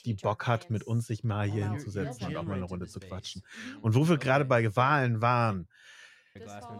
die Bock hat, mit uns sich mal hier hinzusetzen und auch mal eine Runde zu quatschen. Und wo wir gerade bei Wahlen waren,